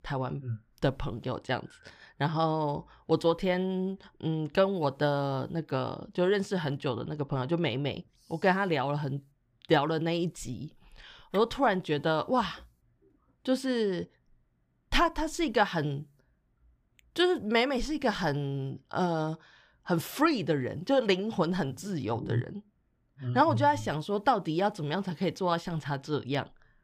台湾的朋友这样子。然后我昨天嗯跟我的那个就认识很久的那个朋友就美美，我跟她聊了很聊了那一集，我都突然觉得哇，就是她她是一个很就是美美是一个很呃很 free 的人，就是灵魂很自由的人。然后我就在想，说到底要怎么样才可以做到像他这样